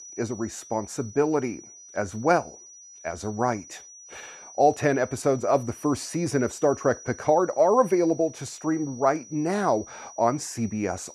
is a responsibility as well as a right. All 10 episodes of the first season of Star Trek Picard are available to stream right now on CBS